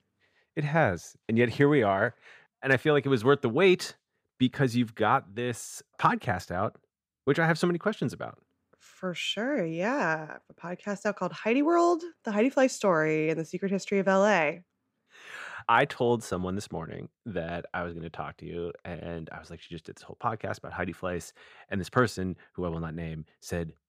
It has, and yet here we are. And I feel like it was worth the wait because you've got this podcast out, which I have so many questions about. For sure, yeah, a podcast out called Heidi World: The Heidi Fly Story and the Secret History of L.A i told someone this morning that i was going to talk to you and i was like she just did this whole podcast about heidi fleiss and this person who i will not name said